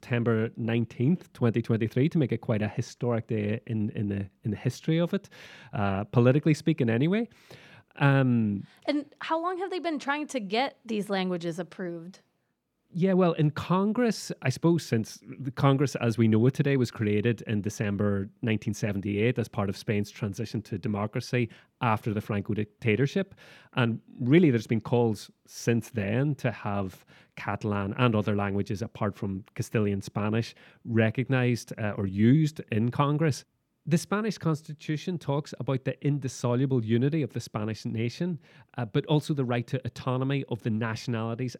19th 2023 to make it quite a historic day in, in the in the history of it uh, politically speaking anyway um, and how long have they been trying to get these languages approved yeah, well, in Congress, I suppose, since the Congress as we know it today was created in December 1978 as part of Spain's transition to democracy after the Franco dictatorship. And really, there's been calls since then to have Catalan and other languages apart from Castilian Spanish recognized uh, or used in Congress. The Spanish Constitution talks about the indissoluble unity of the Spanish nation, uh, but also the right to autonomy of the nationalities